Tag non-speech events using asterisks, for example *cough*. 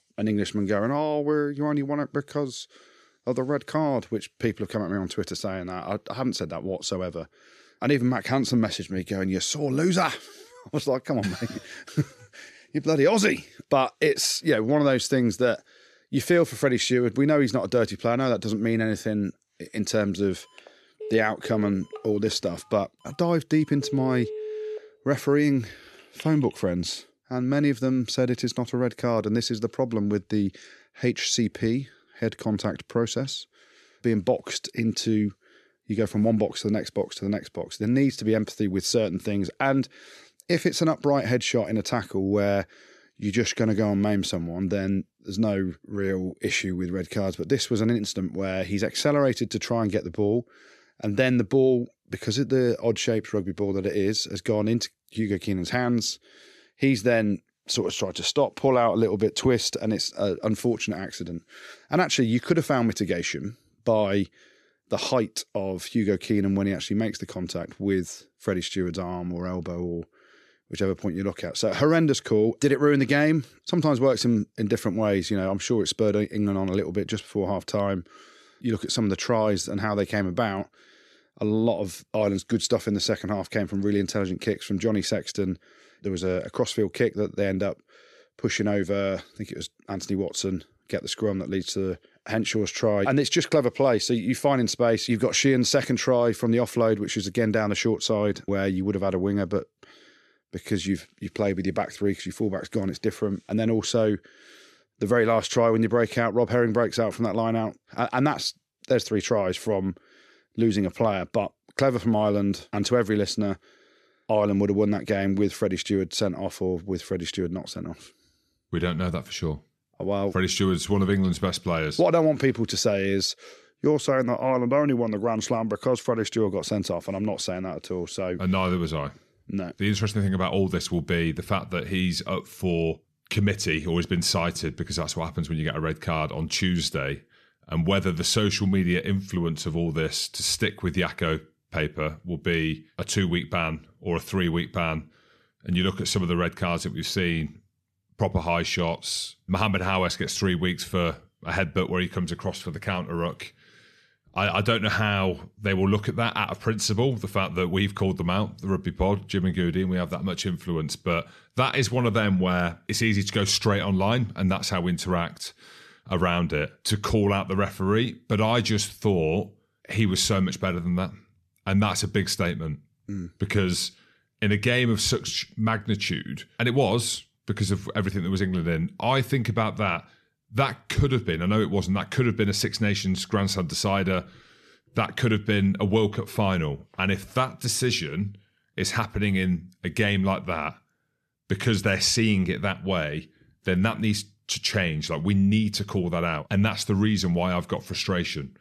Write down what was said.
an Englishman going, "Oh, we're you only won it because of the red card." Which people have come at me on Twitter saying that I, I haven't said that whatsoever. And even Matt Hanson messaged me going, "You sore loser." *laughs* I was like, "Come on, mate, *laughs* you bloody Aussie." But it's yeah, one of those things that you feel for Freddie Stewart. We know he's not a dirty player. Know that doesn't mean anything in terms of the outcome and all this stuff. But I dived deep into my refereeing phone book friends. And many of them said it is not a red card. And this is the problem with the HCP head contact process. Being boxed into you go from one box to the next box to the next box. There needs to be empathy with certain things. And if it's an upright headshot in a tackle where you're just gonna go and maim someone, then there's no real issue with red cards. But this was an instant where he's accelerated to try and get the ball. And then the ball, because of the odd shaped rugby ball that it is, has gone into Hugo Keenan's hands. He's then sort of tried to stop, pull out a little bit, twist, and it's an unfortunate accident. And actually, you could have found mitigation by the height of Hugo Keenan when he actually makes the contact with Freddie Stewart's arm or elbow or whichever point you look at. So, horrendous call. Did it ruin the game? Sometimes works in, in different ways. You know, I'm sure it spurred England on a little bit just before half time you look at some of the tries and how they came about a lot of ireland's good stuff in the second half came from really intelligent kicks from johnny sexton there was a crossfield kick that they end up pushing over i think it was anthony watson get the scrum that leads to the henshaw's try and it's just clever play so you find in space you've got sheehan's second try from the offload which is again down the short side where you would have had a winger but because you've you played with your back three because your fullback's gone it's different and then also the very last try when you break out, rob herring breaks out from that line out. and that's there's three tries from losing a player, but clever from ireland. and to every listener, ireland would have won that game with freddie stewart sent off or with freddie stewart not sent off. we don't know that for sure. well, freddie stewart's one of england's best players. what i don't want people to say is you're saying that ireland only won the grand slam because freddie stewart got sent off. and i'm not saying that at all. so and neither was i. no. the interesting thing about all this will be the fact that he's up for committee always been cited because that's what happens when you get a red card on tuesday and whether the social media influence of all this to stick with the echo paper will be a two-week ban or a three-week ban and you look at some of the red cards that we've seen proper high shots mohammed howes gets three weeks for a headbutt where he comes across for the counter ruck. I don't know how they will look at that out of principle, the fact that we've called them out, the rugby pod, Jim and Goody, and we have that much influence. But that is one of them where it's easy to go straight online, and that's how we interact around it to call out the referee. But I just thought he was so much better than that. And that's a big statement mm. because in a game of such magnitude, and it was because of everything that was England in, I think about that. That could have been—I know it wasn't—that could have been a Six Nations Grand Slam decider. That could have been a World Cup final. And if that decision is happening in a game like that, because they're seeing it that way, then that needs to change. Like we need to call that out, and that's the reason why I've got frustration.